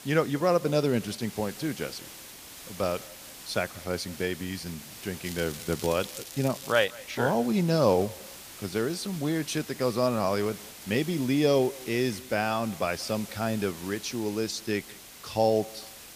you know, you brought up another interesting point too, Jesse, about sacrificing babies and drinking their, their blood. You know, right. Sure. For all we know, because there is some weird shit that goes on in Hollywood. Maybe Leo is bound by some kind of ritualistic cult